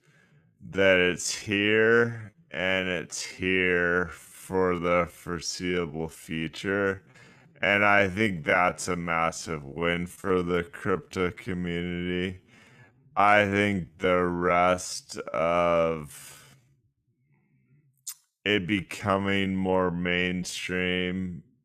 that it's here and it's here for the foreseeable future. And I think that's a massive win for the crypto community. I think the rest of it becoming more mainstream